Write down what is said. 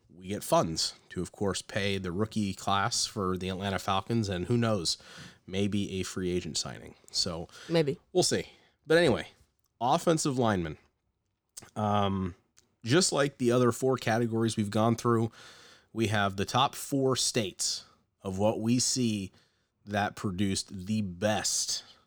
we get funds to of course pay the rookie class for the atlanta falcons and who knows maybe a free agent signing so maybe we'll see but anyway offensive linemen um, just like the other four categories we've gone through we have the top four states of what we see that produced the best